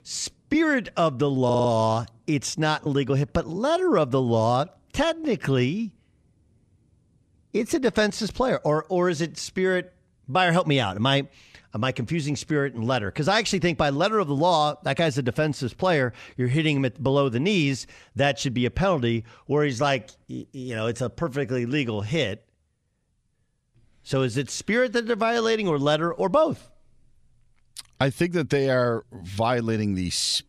spirit of the law. It's not legal hit, but letter of the law, technically, it's a defenseless player. Or or is it spirit? Buyer, help me out. Am I? Am I confusing spirit and letter? Because I actually think by letter of the law, that guy's a defenseless player. You're hitting him at below the knees. That should be a penalty. Where he's like, y- you know, it's a perfectly legal hit. So is it spirit that they're violating or letter or both? I think that they are violating the